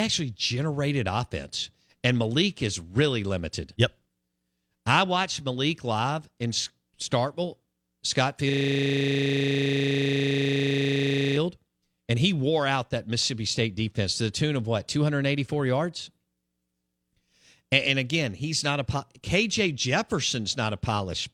actually generated offense, and Malik is really limited. Yep. I watched Malik live in Starkville, Scottfield, and he wore out that Mississippi State defense to the tune of what, 284 yards. And again, he's not a po- KJ Jefferson's not a polished